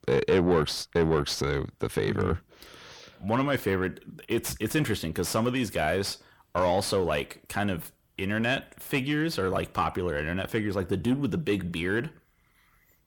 it, it works it works to the favor. One of my favorite it's it's interesting cuz some of these guys are also like kind of internet figures or like popular internet figures like the dude with the big beard